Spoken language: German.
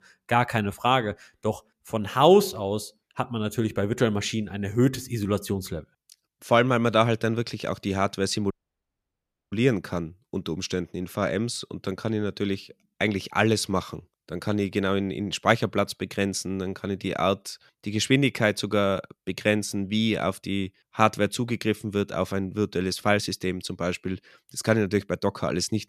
gar keine Frage. Doch von Haus aus hat man natürlich bei virtuellen Maschinen ein erhöhtes Isolationslevel. Vor allem, weil man da halt dann wirklich auch die Hardware simulieren kann, unter Umständen in VMs. Und dann kann ich natürlich eigentlich alles machen. Dann kann ich genau den Speicherplatz begrenzen. Dann kann ich die Art, die Geschwindigkeit sogar begrenzen, wie auf die... Hardware zugegriffen wird auf ein virtuelles Filesystem zum Beispiel. Das kann ich natürlich bei Docker alles nicht